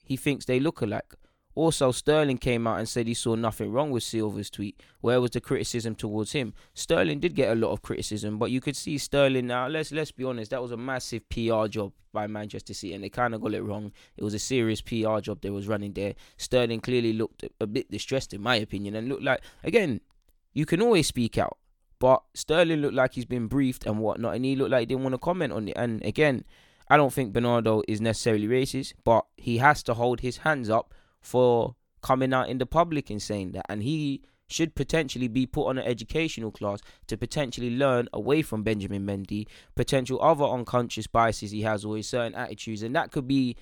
he thinks they look alike also, Sterling came out and said he saw nothing wrong with Silver's tweet. Where was the criticism towards him? Sterling did get a lot of criticism, but you could see Sterling now, let's let's be honest, that was a massive PR job by Manchester City, and they kind of got it wrong. It was a serious PR job they was running there. Sterling clearly looked a bit distressed in my opinion. And looked like again, you can always speak out. But Sterling looked like he's been briefed and whatnot, and he looked like he didn't want to comment on it. And again, I don't think Bernardo is necessarily racist, but he has to hold his hands up. For coming out in the public and saying that. And he should potentially be put on an educational class to potentially learn away from Benjamin Mendy, potential other unconscious biases he has or his certain attitudes. And that could be